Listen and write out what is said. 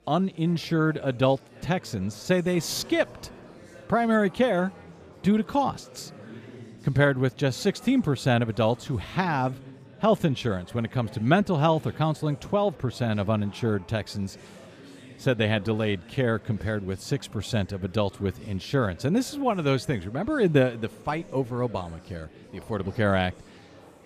uninsured adult texans say they skipped primary care due to costs compared with just 16% of adults who have health insurance when it comes to mental health or counseling 12% of uninsured texans said they had delayed care compared with 6% of adults with insurance. And this is one of those things. Remember in the, the fight over Obamacare, the Affordable Care Act,